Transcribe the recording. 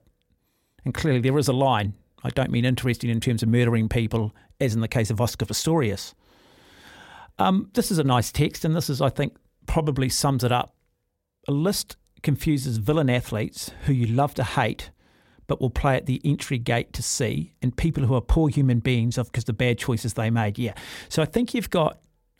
And clearly there is a line. I don't mean interesting in terms of murdering people, as in the case of Oscar Vistorius. Um, this is a nice text, and this is, I think, probably sums it up. A list confuses villain athletes who you love to hate, but will play at the entry gate to see, and people who are poor human beings because of because the bad choices they made. Yeah. So I think you've got.